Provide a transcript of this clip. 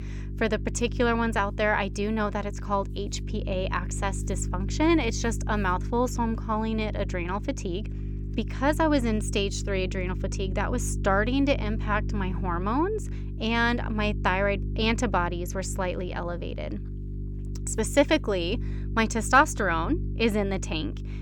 for the particular ones out there, I do know that it's called HPA access dysfunction. It's just a mouthful, so I'm calling it adrenal fatigue. Because I was in stage three adrenal fatigue, that was starting to impact my hormones and my thyroid antibodies were slightly elevated. Specifically, my testosterone is in the tank